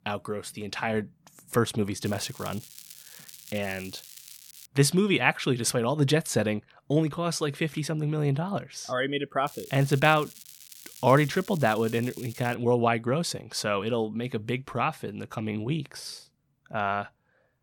outgrossed the entire first movie's domestic run. And this movie, actually, despite all the jet setting, only costs like 50 something million dollars. I already made a profit. And it's about, already tripled that with worldwide grossing. So it'll make a big profit in the coming weeks. Uh,